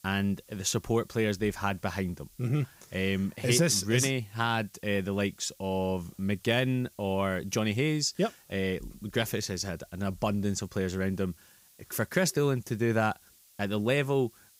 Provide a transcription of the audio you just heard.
And the support players they've had behind them. Has mm-hmm. um, hey, Rooney is, had uh, the likes of McGinn or Johnny Hayes? Yep. Uh, Griffiths has had an abundance of players around him. For Chris Dillon to do that at the level